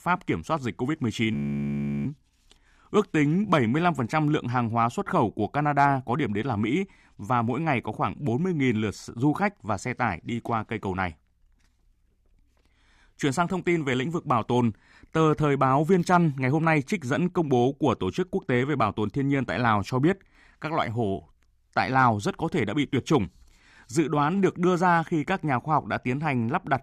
pháp kiểm soát dịch COVID-19. Ước tính 75% lượng hàng hóa xuất khẩu của Canada có điểm đến là Mỹ và mỗi ngày có khoảng 40.000 lượt du khách và xe tải đi qua cây cầu này. Chuyển sang thông tin về lĩnh vực bảo tồn, tờ Thời báo Viên Trăn ngày hôm nay trích dẫn công bố của Tổ chức Quốc tế về Bảo tồn Thiên nhiên tại Lào cho biết các loại hổ tại Lào rất có thể đã bị tuyệt chủng Dự đoán được đưa ra khi các nhà khoa học đã tiến hành lắp đặt